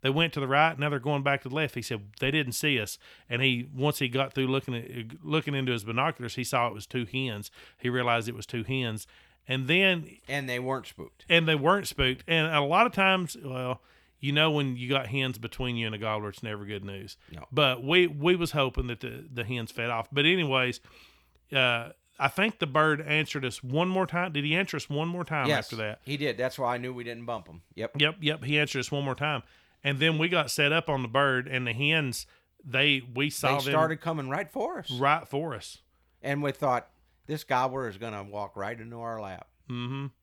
They went to the right. Now they're going back to the left." He said, "They didn't see us." And he once he got through looking at, looking into his binoculars, he saw it was two hens. He realized it was two hens. And then. And they weren't spooked. And they weren't spooked. And a lot of times, well, you know, when you got hens between you and a gobbler, it's never good news. No. But we we was hoping that the the hens fed off. But, anyways, uh I think the bird answered us one more time. Did he answer us one more time yes, after that? He did. That's why I knew we didn't bump him. Yep. Yep. Yep. He answered us one more time. And then we got set up on the bird, and the hens, they, we saw them. They started them coming right for us. Right for us. And we thought. This gobbler is gonna walk right into our lap, mm-hmm.